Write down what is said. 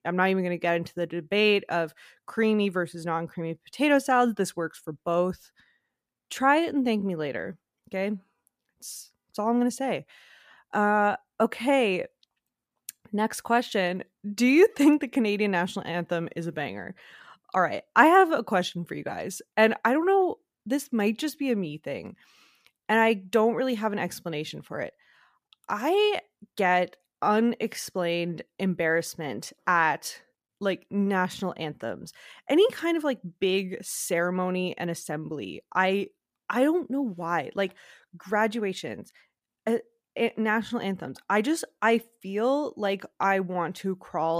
i'm not even gonna get into the debate of creamy versus non-creamy potato salad this works for both try it and thank me later okay that's, that's all i'm gonna say uh okay next question do you think the canadian national anthem is a banger all right i have a question for you guys and i don't know this might just be a me thing and i don't really have an explanation for it i get unexplained embarrassment at like national anthems any kind of like big ceremony and assembly i I don't know why. Like, graduations, uh, national anthems. I just, I feel like I want to crawl